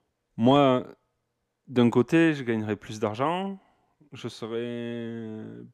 Moi, d'un côté, je gagnerai plus d'argent, je serai